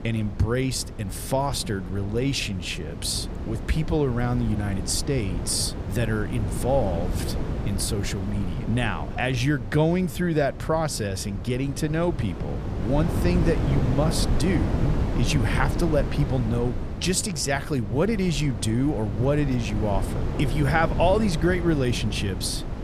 and embraced and fostered relationships with people around the United States that are involved in social media. Now, as you're going through that process and getting to know people, one thing that you must do, is you have to let people know just exactly what it is you do or what it is you offer. If you have all these great relationships